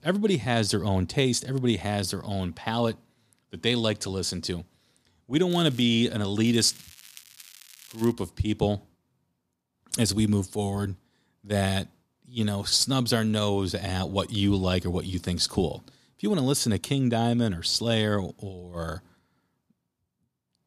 everybody has their own taste everybody has their own palate that they like to listen to we don't want to be an elitist group of people as we move forward that you know snubs our nose at what you like or what you think's cool if you want to listen to king diamond or slayer or